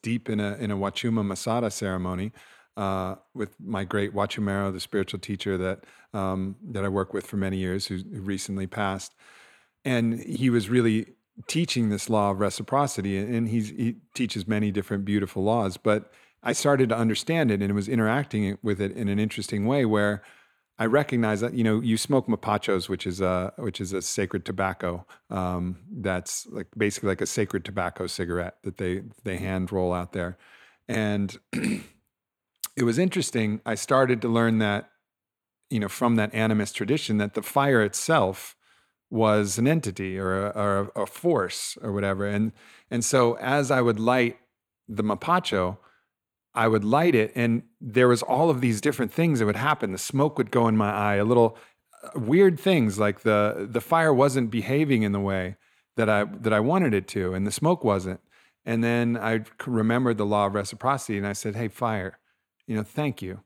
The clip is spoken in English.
deep in a in a Wachuma Masada ceremony uh, with my great Wachumero, the spiritual teacher that um, that I worked with for many years, who recently passed. And he was really teaching this law of reciprocity, and he's, he teaches many different beautiful laws. But I started to understand it, and it was interacting with it in an interesting way, where i recognize that you know you smoke mapachos which is a, which is a sacred tobacco um, that's like basically like a sacred tobacco cigarette that they, they hand roll out there and it was interesting i started to learn that you know from that animist tradition that the fire itself was an entity or a, or a force or whatever and, and so as i would light the mapacho I would light it, and there was all of these different things that would happen. The smoke would go in my eye, a little weird things like the the fire wasn't behaving in the way that i that I wanted it to, and the smoke wasn't. And then I remembered the law of reciprocity, and I said, "Hey, fire, you know, thank you.